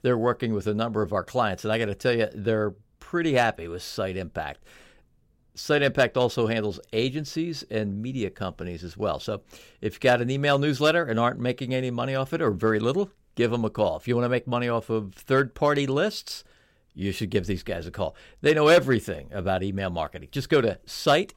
They're working with a number of our clients. And I got to tell you, they're pretty happy with Site Impact. Site Impact also handles agencies and media companies as well. So if you've got an email newsletter and aren't making any money off it or very little, give them a call. If you want to make money off of third party lists, you should give these guys a call. They know everything about email marketing. Just go to